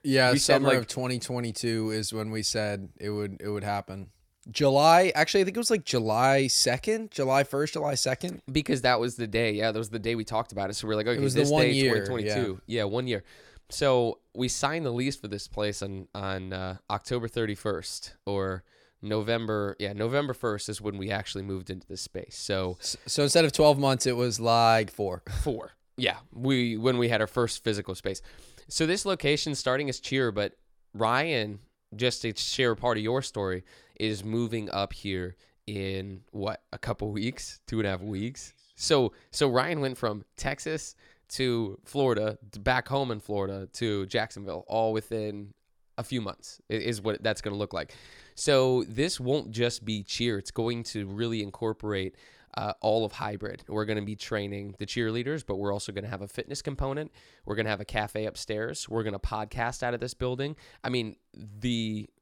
Yeah, we summer like, of twenty twenty-two is when we said it would it would happen. July, actually, I think it was like July second, July first, July second. Because that was the day. Yeah, that was the day we talked about it. So we we're like, okay, it was this the one day year, 2022. Yeah. yeah, one year so we signed the lease for this place on, on uh, october 31st or november yeah november 1st is when we actually moved into this space so so instead of 12 months it was like four four yeah we when we had our first physical space so this location starting as cheer but ryan just to share a part of your story is moving up here in what a couple weeks two and a half weeks so so ryan went from texas to Florida, back home in Florida, to Jacksonville all within a few months. Is what that's going to look like. So, this won't just be cheer. It's going to really incorporate uh, all of hybrid. We're going to be training the cheerleaders, but we're also going to have a fitness component. We're going to have a cafe upstairs. We're going to podcast out of this building. I mean, the